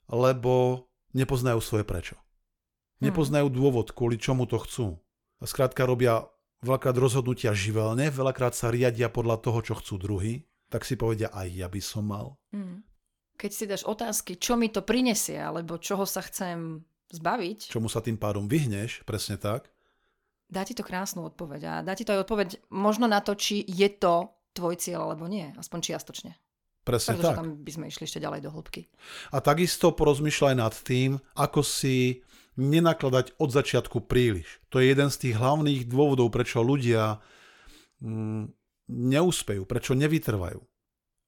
lebo nepoznajú svoje prečo. Hmm. Nepoznajú dôvod, kvôli čomu to chcú. A zkrátka robia veľakrát rozhodnutia živelne, veľakrát sa riadia podľa toho, čo chcú druhý, tak si povedia aj ja by som mal. Keď si dáš otázky, čo mi to prinesie, alebo čoho sa chcem zbaviť. Čomu sa tým pádom vyhneš, presne tak. Dá ti to krásnu odpoveď. A dá ti to aj odpoveď možno na to, či je to tvoj cieľ, alebo nie. Aspoň čiastočne. Presne, Preto, tak. tam by sme išli ešte ďalej do hĺbky. A takisto porozmýšľaj nad tým, ako si nenakladať od začiatku príliš. To je jeden z tých hlavných dôvodov, prečo ľudia mm, neúspejú, prečo nevytrvajú.